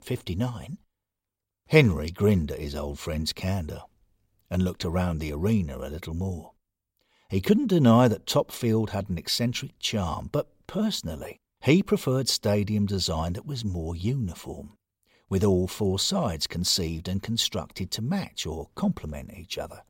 fifty nine henry grinned at his old friend's candour and looked around the arena a little more. He couldn't deny that Topfield had an eccentric charm but personally he preferred stadium design that was more uniform with all four sides conceived and constructed to match or complement each other